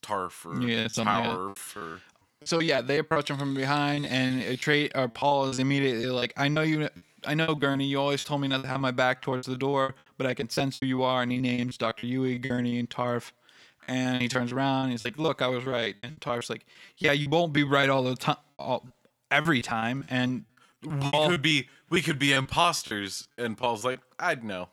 Tarf or power yeah, like or... so yeah, they approach him from behind and a tra- or Paul is immediately like, "I know you, I know Gurney. You always told me not to have my back towards the door, but I can sense who you are." And he names Doctor Huey, Gurney, and Tarf, and he turns around. And he's like, "Look, I was right." And Tarf's like, "Yeah, you won't be right all the time, to- all- every time." And Paul? We could be we could be imposters, and Paul's like, I'd know.